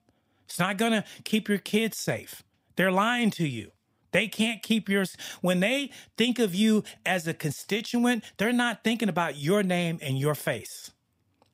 It's not going to keep your kids safe. They're lying to you. They can't keep yours. When they think of you as a constituent, they're not thinking about your name and your face.